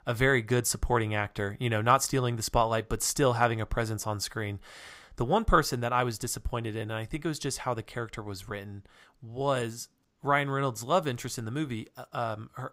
a very good supporting actor, you know, not stealing the spotlight but still having a presence on screen. The one person that I was disappointed in, and I think it was just how the character was written, was. Ryan Reynolds love interest in the movie um, her,